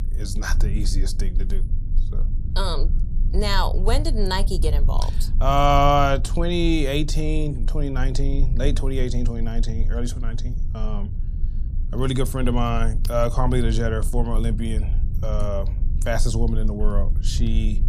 is not the easiest thing to do. So um, Now, when did Nike get involved? Uh, 2018, 2019, late 2018, 2019, early 2019. Um, a really good friend of mine, uh, Carmelita Jeter, former Olympian, uh, fastest woman in the world, she